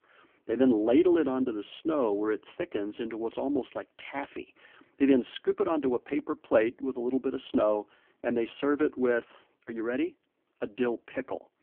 They then ladle it onto the snow where it thickens into what's almost like taffy. They then scoop it onto a paper plate with a little bit of snow and they serve it with, are you ready? A dill pickle.